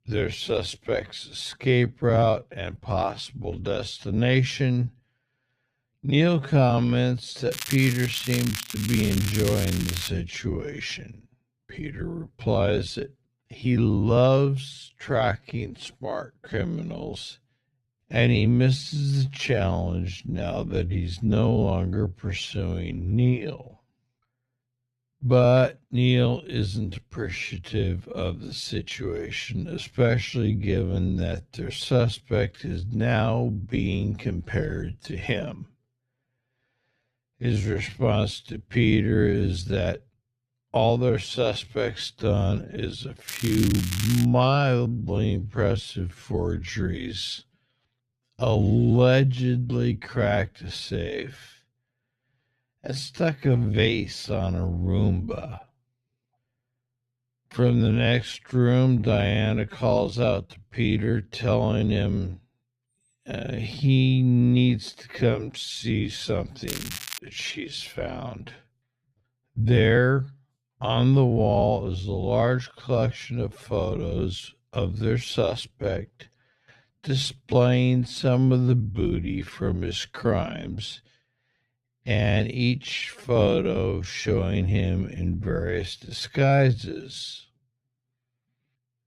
their suspect's escape route and possible destination, Neil comments that Peter seems to be enjoying the situation. Peter replies that he loves tracking smart criminals and he misses the challenge now that he's no longer pursuing Neil. But Neil isn't appreciative of the situation, especially given that their suspect is now being compared to him. His response to Peter is that all their suspect's done is a few mildly impressive forgeries, allegedly cracked a safe and stuck a vase on a Roomba. From the next room, Diana calls out to Peter telling him uh, he needs to come to see something that she's found. There, on the wall, is a large collection of photos of their suspect displaying some of the booty from his crimes, and each photo showing him in various disguises,